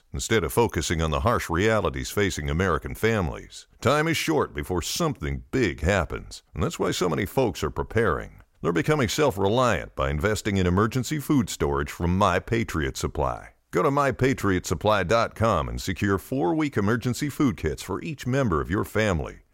instead of focusing on the harsh realities facing American families. Time is short before something big happens, and that's why so many folks are preparing. They're becoming self-reliant by investing in emergency food storage from My Patriot Supply. Go to MyPatriotsupply.com and secure four-week emergency food kits for each member of your family.